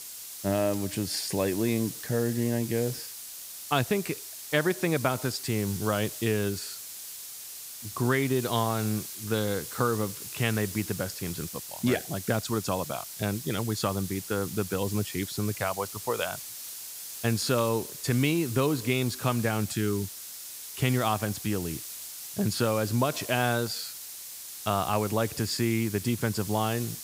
uh, which was slightly encouraging, I guess. I think everything about this team, right, is graded on the curve of can they beat the best teams in football? Right? Yeah, like that's what it's all about. And you know, we saw them beat the the Bills and the Chiefs and the Cowboys before that. And so, to me, those games come down to can your offense be elite? And so, as much as uh, I would like to see the defensive line